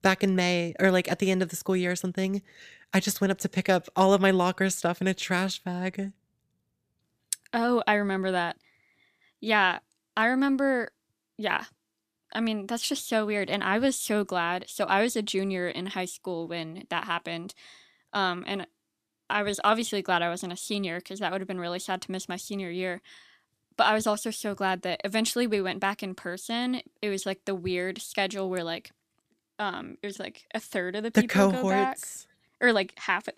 back in May or like at the end of the school year or something, I just went up to pick up all of my locker stuff in a trash bag. Oh, I remember that. Yeah. I remember. Yeah. I mean that's just so weird, and I was so glad. So I was a junior in high school when that happened, um, and I was obviously glad I wasn't a senior because that would have been really sad to miss my senior year. But I was also so glad that eventually we went back in person. It was like the weird schedule where like, um, it was like a third of the people the cohorts. go back, or like half